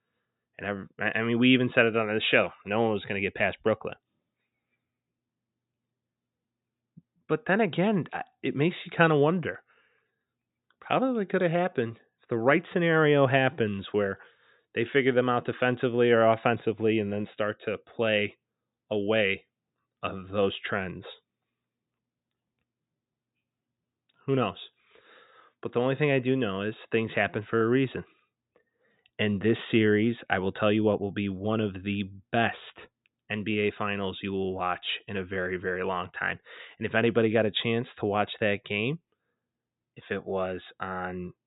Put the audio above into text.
And I, I mean, we even said it on the show: no one was going to get past Brooklyn. But then again, it makes you kind of wonder. Probably could have happened if the right scenario happens, where they figure them out defensively or offensively, and then start to play away of those trends. Who knows? But the only thing I do know is things happen for a reason. And this series, I will tell you what will be one of the best NBA finals you will watch in a very, very long time. And if anybody got a chance to watch that game, if it was on